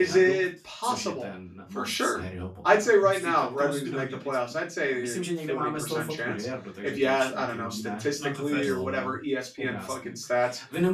it possible for sure? I'd say right now, Red Wings make the playoffs, I'd say 40% chance. If you ask, I don't know, statistically or whatever ESPN fucking stats